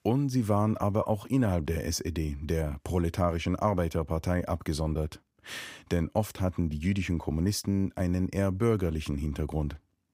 Und sie waren aber auch innerhalb der SED, der Proletarischen Arbeiterpartei, abgesondert. Denn oft hatten die jüdischen Kommunisten einen eher bürgerlichen Hintergrund.